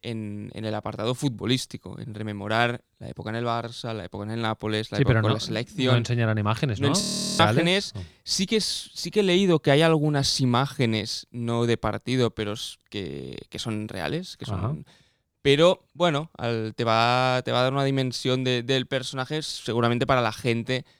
en, en el apartado futbolístico, en rememorar la época en el Barça, la época en el Nápoles, la, sí, época pero con no, la selección. No enseñarán imágenes, ¿no? No enseñarán imágenes. Sí que es. Sí que he leído que hay algunas imágenes no de partido, pero que, que son reales. Que son, pero bueno, al, te, va, te va a dar una dimensión de, del personaje, seguramente para la gente